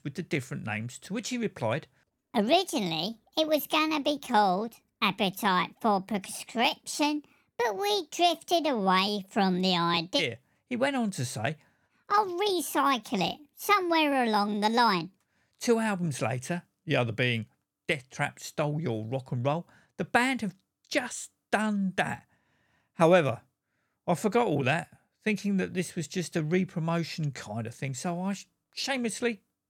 with the different names, to which he replied, Originally it was gonna be called Appetite for Prescription, but we drifted away from the idea. Yeah. He went on to say, I'll recycle it somewhere along the line. Two albums later, the other being Death Trap Stole Your Rock and Roll. The band have just done that. However, I forgot all that, thinking that this was just a re promotion kind of thing, so I shamelessly